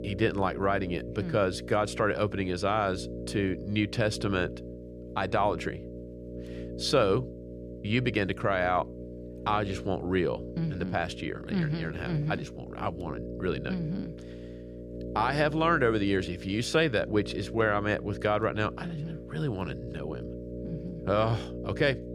he didn't like writing it because mm-hmm. God started opening his eyes to New Testament idolatry. So, you began to cry out, "I just want real." Mm-hmm. In the past year, mm-hmm. year, year and a half, mm-hmm. I just want I want to really know. Mm-hmm. I have learned over the years, if you say that, which is where I'm at with God right now, I didn't really want to know him. Mm-hmm. Oh okay.